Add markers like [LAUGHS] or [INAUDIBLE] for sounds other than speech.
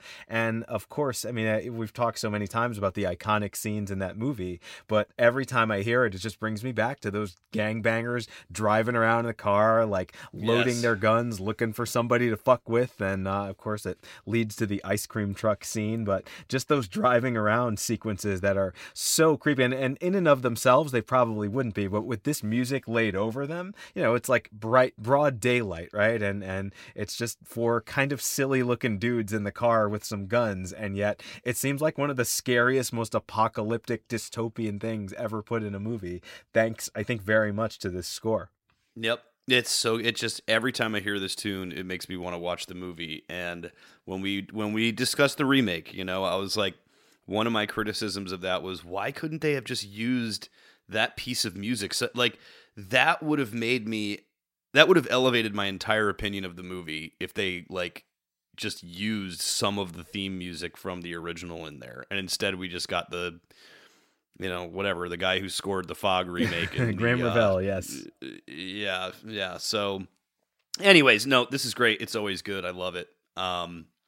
And of course, I I mean, we've talked so many times about the iconic scenes in that movie, but every time I hear it, it just brings me back to those gangbangers driving around in the car, like loading yes. their guns, looking for somebody to fuck with. And uh, of course, it leads to the ice cream truck scene, but just those driving around sequences that are so creepy. And, and in and of themselves, they probably wouldn't be. But with this music laid over them, you know, it's like bright, broad daylight, right? And, and it's just four kind of silly looking dudes in the car with some guns, and yet it seems like one of the scariest most apocalyptic dystopian things ever put in a movie thanks i think very much to this score yep it's so it's just every time i hear this tune it makes me want to watch the movie and when we when we discussed the remake you know i was like one of my criticisms of that was why couldn't they have just used that piece of music so like that would have made me that would have elevated my entire opinion of the movie if they like just used some of the theme music from the original in there and instead we just got the you know whatever the guy who scored the fog remake and [LAUGHS] graham the, ravel uh, yes yeah yeah so anyways no this is great it's always good i love it um